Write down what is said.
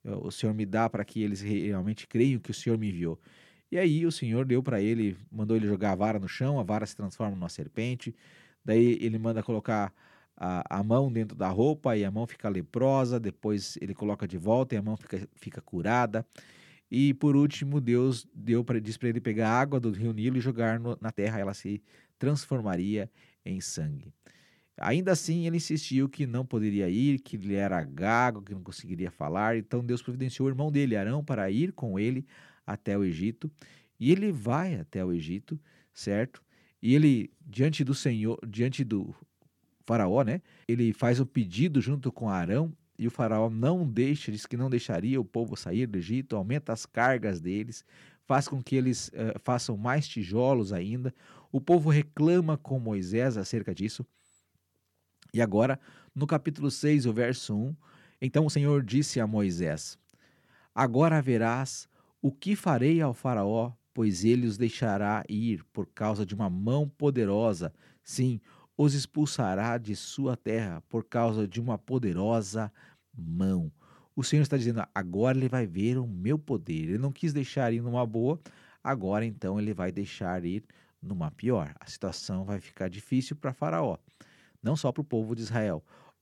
o Senhor me dá para que eles realmente creiam que o Senhor me enviou? E aí o Senhor deu para ele, mandou ele jogar a vara no chão, a vara se transforma numa serpente. Daí ele manda colocar a, a mão dentro da roupa e a mão fica leprosa. Depois ele coloca de volta e a mão fica, fica curada. E por último, Deus deu pra, diz para ele pegar a água do rio Nilo e jogar no, na terra, ela se transformaria em sangue. Ainda assim, ele insistiu que não poderia ir, que ele era gago, que não conseguiria falar. Então Deus providenciou o irmão dele, Arão, para ir com ele até o Egito. E ele vai até o Egito, certo? E ele, diante do Senhor, diante do. Faraó, né? Ele faz o um pedido junto com Arão, e o Faraó não deixa, diz que não deixaria o povo sair do Egito, aumenta as cargas deles, faz com que eles uh, façam mais tijolos ainda. O povo reclama com Moisés acerca disso. E agora, no capítulo 6, o verso 1, então o Senhor disse a Moisés: "Agora verás o que farei ao Faraó, pois ele os deixará ir por causa de uma mão poderosa. Sim, os expulsará de sua terra por causa de uma poderosa mão. O Senhor está dizendo: agora ele vai ver o meu poder. Ele não quis deixar ir numa boa, agora então ele vai deixar ir numa pior. A situação vai ficar difícil para Faraó, não só para o povo de Israel.